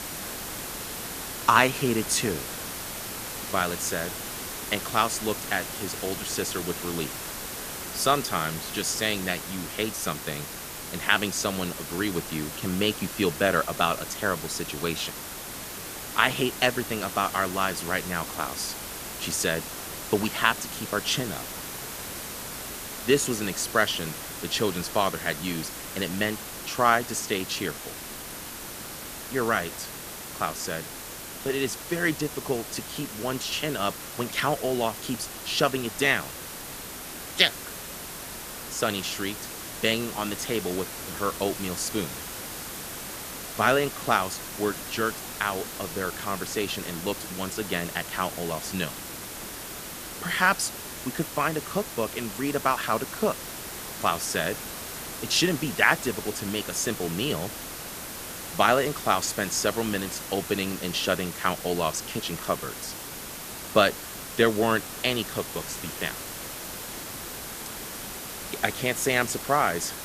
I hate it too, Violet said, and Klaus looked at his older sister with relief. Sometimes just saying that you hate something and having someone agree with you can make you feel better about a terrible situation. I hate everything about our lives right now, Klaus," she said. "But we have to keep our chin up. This was an expression the children's father had used, and it meant try to stay cheerful. You're right," Klaus said. "But it is very difficult to keep one's chin up when Count Olaf keeps shoving it down." Dick, Sunny shrieked, banging on the table with her oatmeal spoon. Violet and Klaus were jerked out of their conversation and looked once again at Count Olaf's note. Perhaps we could find a cookbook and read about how to cook, Klaus said. It shouldn't be that difficult to make a simple meal. Violet and Klaus spent several minutes opening and shutting Count Olaf's kitchen cupboards, but there weren't any cookbooks to be found. I can't say I'm surprised,